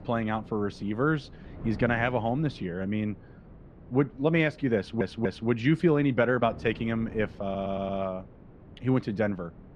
playing out for receivers he's gonna have a home this year i mean would let me ask you this would you feel any better about taking him if uh he went to denver